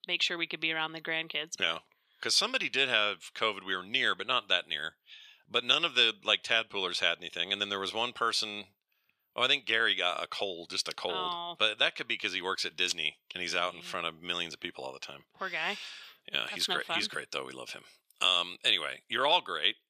make sure we could be around the grandkids No. Because Somebody did have COVID, we were near, but not that near. But none of the like tadpoolers had anything. And then there was one person, oh, I think Gary got a cold, just a cold. Oh. But that could be because he works at Disney and he's out in front of millions of people all the time. Poor guy. Yeah, That's he's no great. Fun. He's great, though. We love him. Um. Anyway, you're all great.